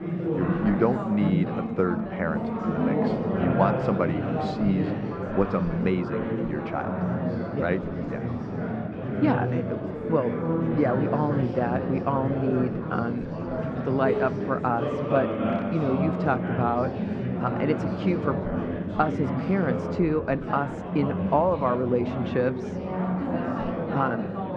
You you don't need a third parent in the mix. You want somebody who sees what's amazing in your child, yeah. right? Yeah yeah well yeah we all need that we all need um, people to light up for us but you know you've talked about uh, and it's a cue for us as parents too and us in all of our relationships um,